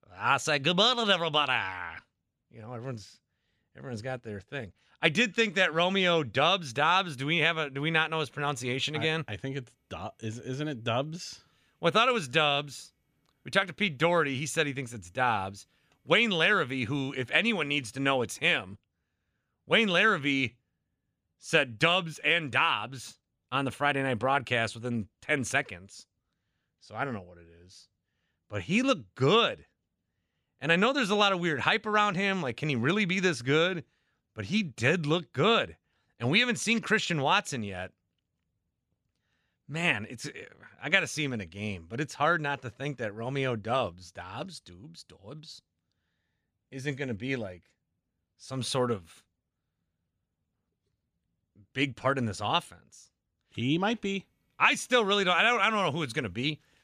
I say good to everybody. You know, everyone's, everyone's got their thing. I did think that Romeo Dubs Dobbs. Do we have a? Do we not know his pronunciation again? I, I think it's Is isn't it Dubs? Well, I thought it was Dubs. We talked to Pete Doherty. He said he thinks it's Dobbs. Wayne Larravee, who, if anyone needs to know, it's him. Wayne Larravee said Dubs and Dobbs on the Friday night broadcast within ten seconds. So I don't know what it is, but he looked good. And I know there's a lot of weird hype around him, like, can he really be this good? But he did look good. And we haven't seen Christian Watson yet. Man, it's I got to see him in a game, but it's hard not to think that Romeo dubs, Dobbs, Dubs, Dubs, isn't gonna be like some sort of big part in this offense. He might be. I still really don't I don't, I don't know who it's gonna be,